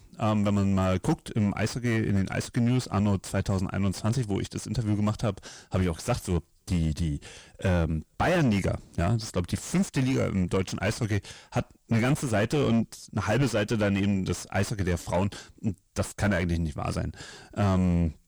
Ähm, wenn man mal guckt im Eishockey, in den Eishockey News, Anno 2021, wo ich das Interview gemacht habe, habe ich auch gesagt, so die, die ähm, Bayern-Liga, ja, das ist, glaube ich, die fünfte Liga im deutschen Eishockey, hat eine ganze Seite und eine halbe Seite daneben das Eishockey der Frauen. Und das kann ja eigentlich nicht wahr sein. Ähm,